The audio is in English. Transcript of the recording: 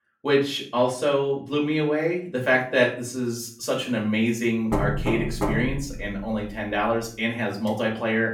which also blew me away the fact that this is such an amazing arcade experience and only $10 and has multiplayer